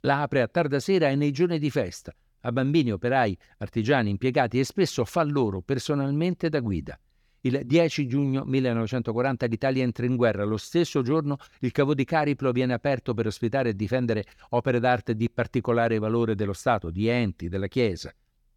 La apre a tarda sera e nei giorni di festa a bambini, operai, artigiani, impiegati e spesso fa loro personalmente da guida. Il 10 giugno 1940 l'Italia entra in guerra, lo stesso giorno il cavo di Cariplo viene aperto per ospitare e difendere opere d'arte di particolare valore dello Stato, di enti, della Chiesa.